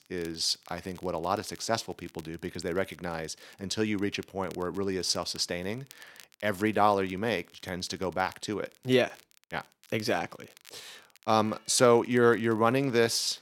is, i think, what a lot of successful people do because they recognize until you reach a point where it really is self-sustaining, every dollar you make tends to go back to it. yeah, yeah, exactly. Um, so you're you're running this